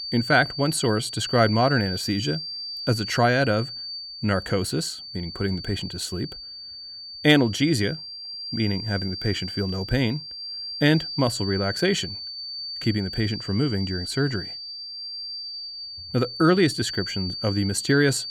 In fact, one source described modern anesthesia as a triad of narcosis, meaning putting the patient to sleep, analgesia, meaning having the patient feel no pain, and muscle relaxation, keeping the patient from moving during surgery. Now, the earliest descriptions of the mysterious